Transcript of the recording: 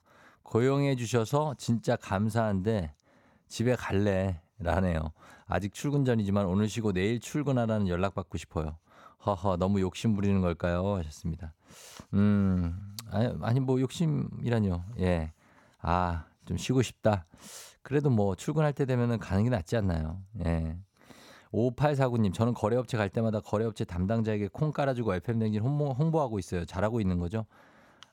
고용해 주셔서 진짜 감사한데, 집에 갈래. 라네요. 아직 출근 전이지만 오늘 쉬고 내일 출근하라는 연락 받고 싶어요. 허허, 너무 욕심부리는 걸까요? 하셨습니다. 음, 아니, 아니 뭐 욕심이라뇨. 예. 아, 좀 쉬고 싶다. 그래도 뭐 출근할 때 되면 은 가는 게 낫지 않나요? 예. 55849님, 저는 거래업체 갈 때마다 거래업체 담당자에게 콩 깔아주고 FM 냉진 홍보, 홍보하고 있어요. 잘하고 있는 거죠?